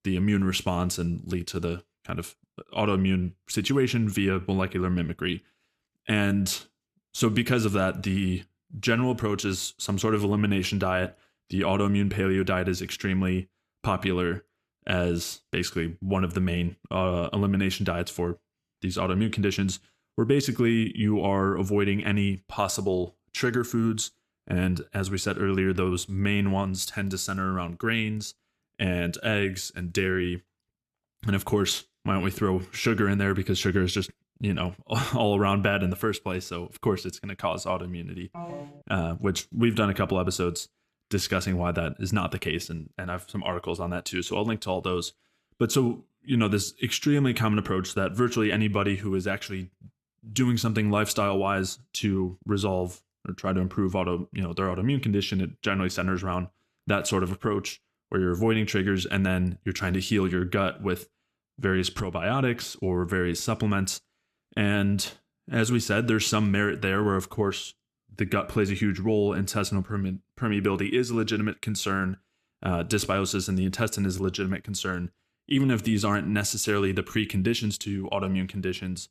the immune response and lead to the kind of autoimmune situation via molecular mimicry. and so because of that, the general approach is some sort of elimination diet. the autoimmune paleo diet is extremely popular as basically one of the main uh, elimination diets for these autoimmune conditions, where basically you are avoiding any possible trigger foods. and as we said earlier, those main ones tend to center around grains and eggs and dairy. and of course, Why don't we throw sugar in there? Because sugar is just, you know, all around bad in the first place. So of course it's going to cause autoimmunity, uh, which we've done a couple episodes discussing why that is not the case, and and I have some articles on that too. So I'll link to all those. But so you know, this extremely common approach that virtually anybody who is actually doing something lifestyle wise to resolve or try to improve auto, you know, their autoimmune condition, it generally centers around that sort of approach where you're avoiding triggers and then you're trying to heal your gut with. Various probiotics or various supplements. And as we said, there's some merit there where, of course, the gut plays a huge role. Intestinal permeability is a legitimate concern. Uh, Dysbiosis in the intestine is a legitimate concern, even if these aren't necessarily the preconditions to autoimmune conditions.